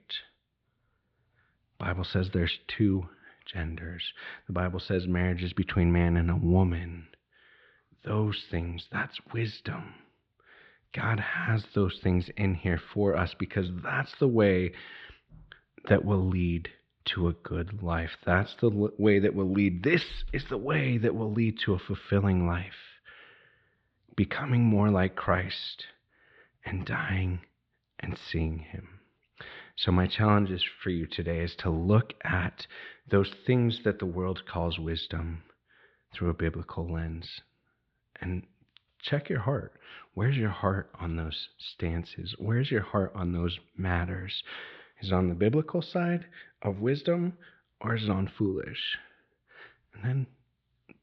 The Bible says there's two genders. The Bible says marriage is between man and a woman. Those things, that's wisdom. God has those things in here for us because that's the way that will lead to a good life. That's the l- way that will lead this is the way that will lead to a fulfilling life, becoming more like Christ and dying and seeing him. So my challenge is for you today is to look at those things that the world calls wisdom through a biblical lens and Check your heart. Where's your heart on those stances? Where's your heart on those matters? Is it on the biblical side of wisdom or is it on foolish? And then